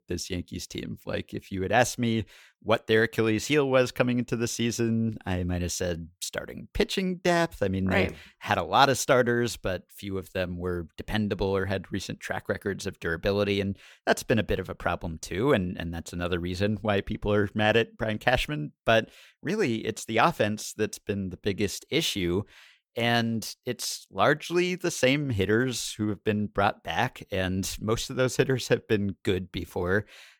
this Yankees team. Like, if you had asked me what their Achilles heel was coming into the season, I might have said, starting pitching depth i mean right. they had a lot of starters but few of them were dependable or had recent track records of durability and that's been a bit of a problem too and, and that's another reason why people are mad at brian cashman but really it's the offense that's been the biggest issue and it's largely the same hitters who have been brought back and most of those hitters have been good before